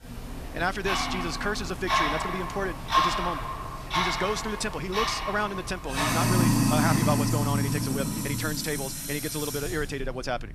And after this, Jesus curses a fig tree, and that's going to be important in just a moment. Jesus goes through the temple. He looks around in the temple, and he's not really uh, happy about what's going on. And he takes a whip, and he turns tables, and he gets a little bit irritated at what's